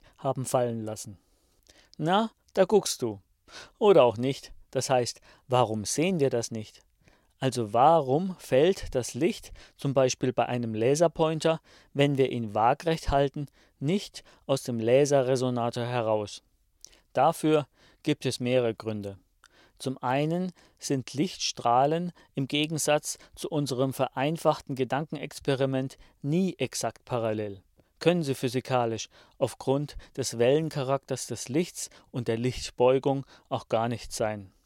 haben fallen lassen. Na, da guckst du. Oder auch nicht, das heißt, warum sehen wir das nicht? Also warum fällt das Licht, zum Beispiel bei einem Laserpointer, wenn wir ihn waagrecht halten, nicht aus dem Laserresonator heraus? Dafür gibt es mehrere Gründe. Zum einen sind Lichtstrahlen im Gegensatz zu unserem vereinfachten Gedankenexperiment nie exakt parallel. Können sie physikalisch aufgrund des Wellencharakters des Lichts und der Lichtbeugung auch gar nicht sein.